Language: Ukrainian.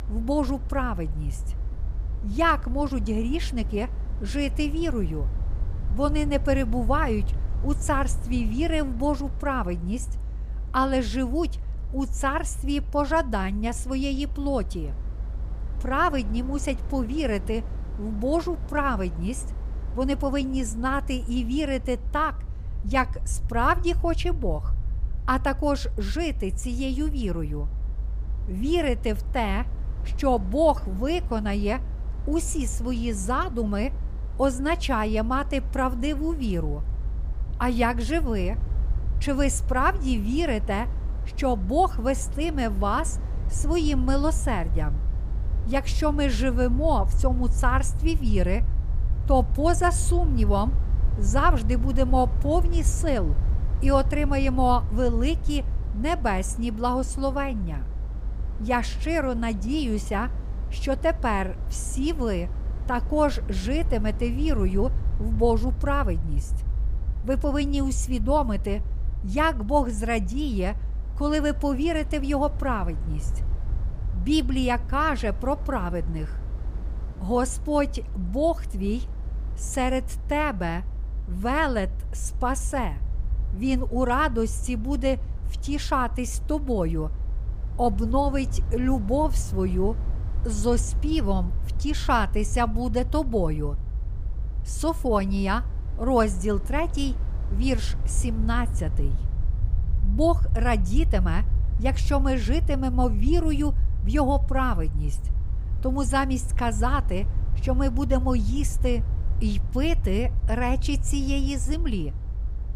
в Божу праведність, як можуть грішники жити вірою? Вони не перебувають у царстві віри в Божу праведність, але живуть у царстві пожадання своєї плоті. Праведні мусять повірити в Божу праведність, вони повинні знати і вірити так, як справді хоче Бог, а також жити цією вірою. Вірити в те, що Бог виконає усі свої задуми, означає мати правдиву віру. А як же ви? Чи ви справді вірите, що Бог вестиме вас своїм милосердям? Якщо ми живемо в цьому царстві віри, то, поза сумнівом, завжди будемо повні сил і отримаємо великі небесні благословення. Я щиро надіюся, що тепер всі ви також житимете вірою в Божу праведність. Ви повинні усвідомити, як Бог зрадіє, коли ви повірите в Його праведність. Біблія каже про праведних. Господь Бог твій, серед тебе, велет спасе, Він у радості буде втішатись тобою, обновить любов свою, з оспівом втішатися буде тобою. Софонія, розділ 3, вірш 17. Бог радітиме, якщо ми житимемо вірою. В його праведність, тому замість казати, що ми будемо їсти й пити речі цієї землі,